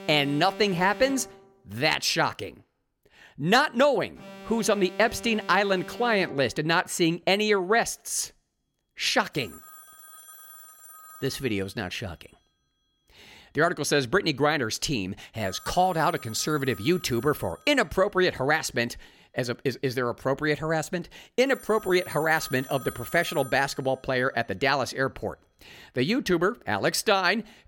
and nothing happens. That's shocking. Not knowing who's on the Epstein Island client list and not seeing any arrests. Shocking. This video is not shocking the article says brittany griner's team has called out a conservative youtuber for inappropriate harassment is, a, is, is there appropriate harassment inappropriate harassment of the professional basketball player at the dallas airport the youtuber alex stein